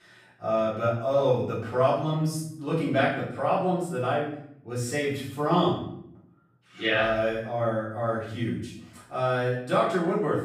uh, but oh, the problems, looking back, the problems that I was saved from yeah, uh, are, are huge. Uh, Dr. Woodworth,